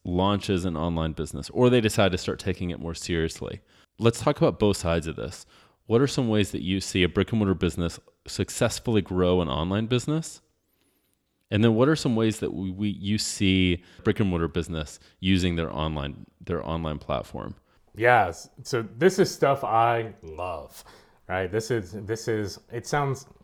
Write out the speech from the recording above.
launches an online business or they decide to start taking it more seriously let's talk about both sides of this what are some ways that you see a brick and mortar business successfully grow an online business and then what are some ways that we, we you see brick and mortar business using their online their online platform yes yeah, so this is stuff i love right this is this is it sounds